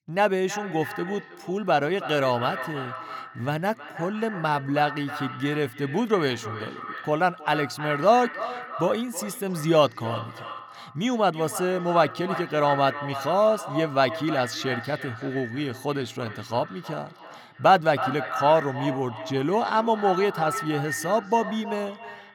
نه بهشون گفته بود پول برای قرامته و نه کل مبلغی که گرفته بود رو بهشون داده بود کلا الکس مرداک با این سیستم زیاد کار میکرد می اومد واسه موکلی که قرامت میخواست یه وکیل از شرکت حقوقی خودش رو انتخاب میکرد بعد وکیل کار رو میبرد جلو اما موقع تصویه حساب با بیمه